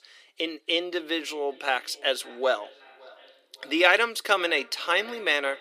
in individual packs as well. The items come in a timely manner